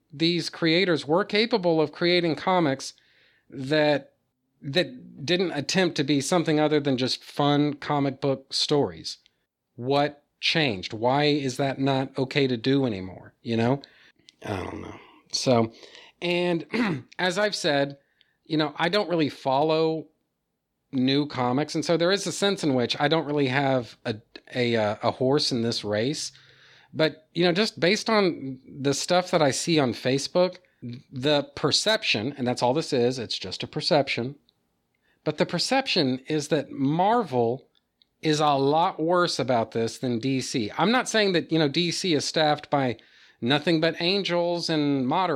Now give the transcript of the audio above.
these creators were capable of creating comics that that didn't attempt to be something other than just fun comic book stories. What changed? Why is that not okay to do anymore? You know, I don't know. So, and as I've said, you know, I don't really follow new comics, and so there is a sense in which I don't really have a, a, a horse in this race. But, you know, just based on the stuff that I see on Facebook, the perception, and that's all this is, it's just a perception. But the perception is that Marvel is a lot worse about this than DC. I'm not saying that, you know, DC is staffed by nothing but angels and